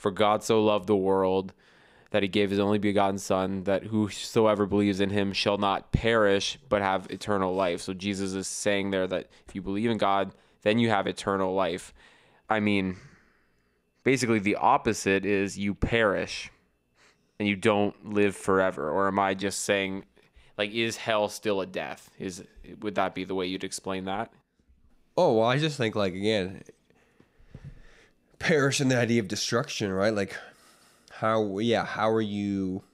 for God so loved the world that he gave his only begotten son that whosoever believes in him shall not perish but have eternal life so jesus is saying there that if you believe in god then you have eternal life i mean basically the opposite is you perish and you don't live forever or am i just saying like is hell still a death is would that be the way you'd explain that oh well i just think like again perish in the idea of destruction right like how yeah? How are you?